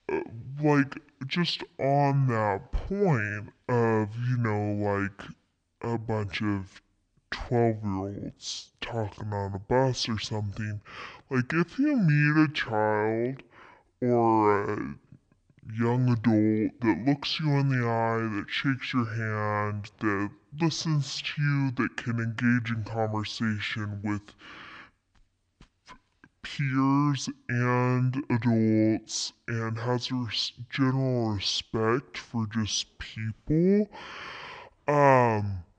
like, just on that point of, you know, like a bunch of 12 year olds talking on a bus or something, like, if you meet a child or a young adult that looks you in the eye, that shakes your hand, that listens to you, that can engage in conversation with p- peers and adults and has a res- general respect for just people, um,